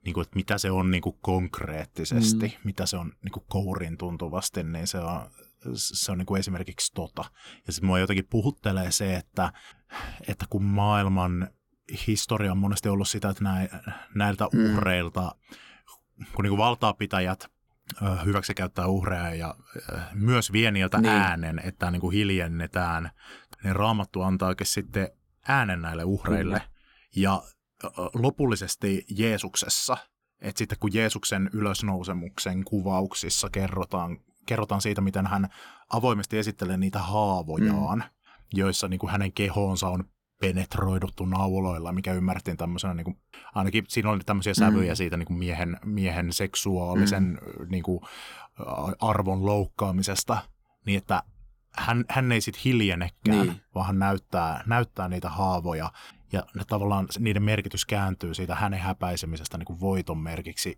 niin kuin, että mitä se on niin kuin konkreettisesti, mm. mitä se on niin kuin kourin tuntuvasti, niin se on, se on niin kuin esimerkiksi tota. Ja se mua jotenkin puhuttelee se, että, että kun maailman historia on monesti ollut sitä, että näiltä mm. uhreilta, kun niin kuin valtaapitäjät, hyväksi käyttää uhreja ja myös vie niin. äänen, että niin kuin hiljennetään. Ne raamattu antaa oikein sitten äänen näille uhreille mm-hmm. ja lopullisesti Jeesuksessa, että sitten kun Jeesuksen ylösnousemuksen kuvauksissa kerrotaan, kerrotaan siitä, miten hän avoimesti esittelee niitä haavojaan, mm. joissa niin kuin hänen kehoonsa on penetroiduttu nauloilla, mikä ymmärrettiin tämmöisenä, niin kuin, ainakin siinä oli tämmöisiä mm. sävyjä siitä niin kuin miehen, miehen seksuaalisen mm. niin kuin, arvon loukkaamisesta, niin että hän, hän ei sitten hiljenekään, niin. vaan hän näyttää, näyttää niitä haavoja. Ja tavallaan se niiden merkitys kääntyy siitä hänen häpäisemisestä niin kuin voiton merkiksi